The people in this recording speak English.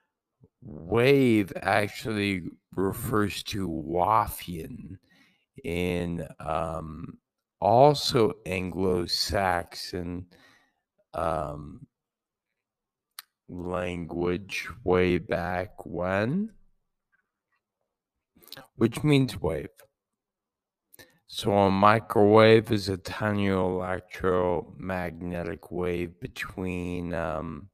wave actually refers to waffian in um, also Anglo Saxon um, language way back when, which means wave. So a microwave is a tiny electromagnetic wave between, um,